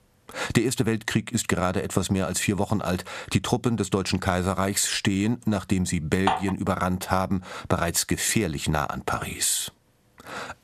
Der Erste Weltkrieg ist gerade etwas mehr als vier Wochen alt. Die Truppen des deutschen Kaiserreichs stehen, nachdem sie Belgien überrannt haben, bereits gefährlich nah an Paris.